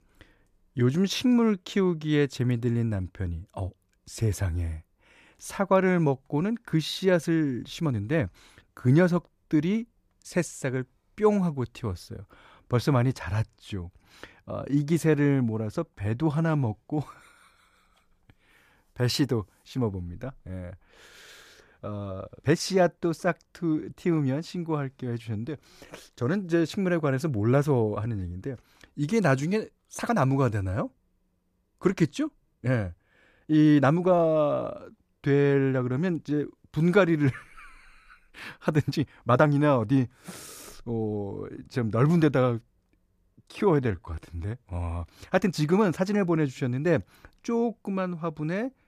요즘 식물 키우기에 재미들린 남편이 어 세상에 사과를 먹고는 그 씨앗을 심었는데 그 녀석들이 새싹을 뿅 하고 틔웠어요 벌써 많이 자랐죠 어~ 이 기세를 몰아서 배도 하나 먹고 배시도 심어봅니다. 예. 어, 배시앗또싹 틔우면 신고할게 요해주셨는데 저는 이제 식물에 관해서 몰라서 하는 얘기인데요. 이게 나중에 사과 나무가 되나요? 그렇겠죠. 예. 이 나무가 되려 그러면 이제 분갈이를 하든지 마당이나 어디 어, 좀 넓은데다가 키워야 될것 같은데. 어, 하여튼 지금은 사진을 보내주셨는데, 조그만 화분에